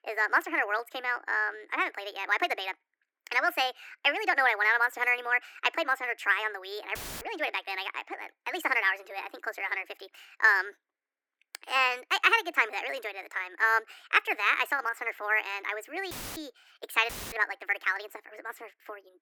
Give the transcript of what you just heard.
is uh Monster Hunter Worlds came out. Um I haven't played it yet. Well, I played the beta. And I will say I really don't know what I want out of Monster Hunter anymore. I played Monster Hunter Try on the Wii and I really enjoyed it back then. I I put at least a 100 hours into it. I think closer to 150. Um And I I had a good time with that. Really enjoyed it at the time. Um, After that, I saw Monster Hunter Four, and I was really excited about like the verticality and stuff. Or was it Monster Hunter Four